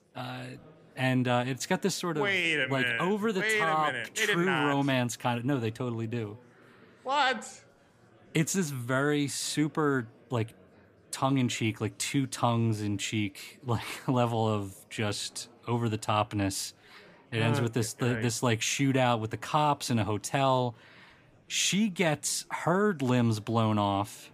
uh, and uh, it's got this sort Wait of a like over the top true romance kind of. No, they totally do. What? It's this very super like tongue in cheek like two tongues in cheek like a level of just over the topness it uh, ends with this yeah, the, yeah. this like shootout with the cops in a hotel she gets her limbs blown off